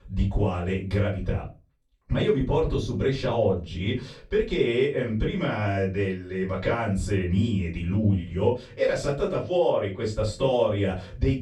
di quale gravità. Ma io vi porto su Brescia Oggi perché eh, prima delle vacanze mie di luglio era saltata fuori questa storia dei